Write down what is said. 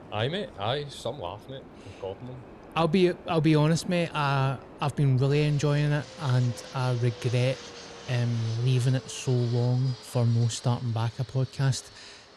Aye, mate. I some laugh, mate. i them. I'll be I'll be honest, mate, I, I've been really enjoying it and I regret um, leaving it so long for no starting back a podcast,